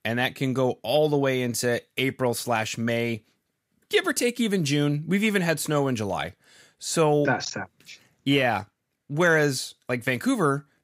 And that can go all the way into April slash may give or take even June. We've even had snow in July. So yeah. Whereas like Vancouver,